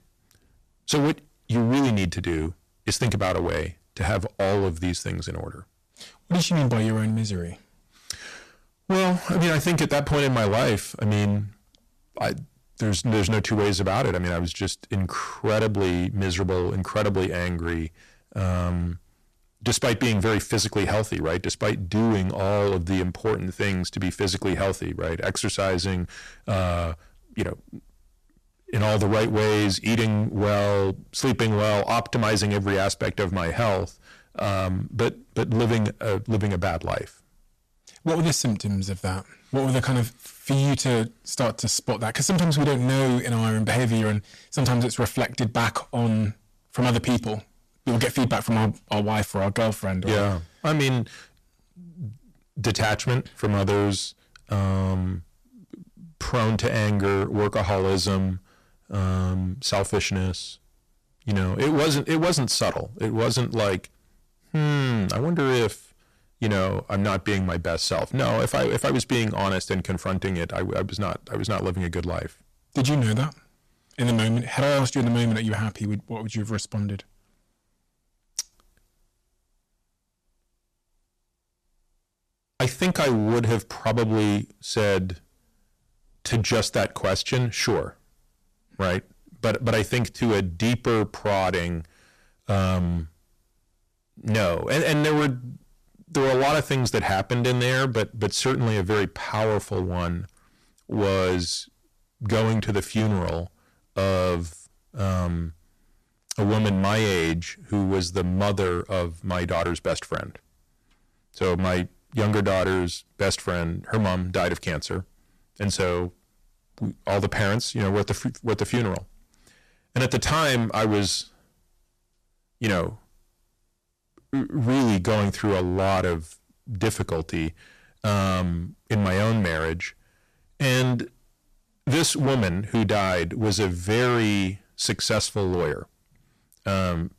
So, what you really need to do is think about a way to have all of these things in order. What does she mean by your own misery? Well, I mean, I think at that point in my life, I mean, I, there's, there's no two ways about it. I mean, I was just incredibly miserable, incredibly angry, um, despite being very physically healthy, right? Despite doing all of the important things to be physically healthy, right? Exercising, uh, you know in all the right ways, eating well, sleeping well, optimizing every aspect of my health, um, but, but living, a, living a bad life. what were the symptoms of that? what were the kind of, for you to start to spot that? because sometimes we don't know in our own behavior, and sometimes it's reflected back on from other people. we will get feedback from our, our wife or our girlfriend. Or, yeah. i mean, detachment from others, um, prone to anger, workaholism um selfishness you know it wasn't it wasn't subtle it wasn't like hmm i wonder if you know i'm not being my best self no if i if i was being honest and confronting it i, I was not i was not living a good life did you know that in the moment had i asked you in the moment that you were happy with what would you have responded i think i would have probably said to just that question sure Right, but but I think to a deeper prodding, um, no, and and there were there were a lot of things that happened in there, but but certainly a very powerful one was going to the funeral of um, a woman my age who was the mother of my daughter's best friend. So my younger daughter's best friend, her mom, died of cancer, and so. All the parents, you know, were at the were at the funeral, and at the time I was, you know, really going through a lot of difficulty um, in my own marriage, and this woman who died was a very successful lawyer, um,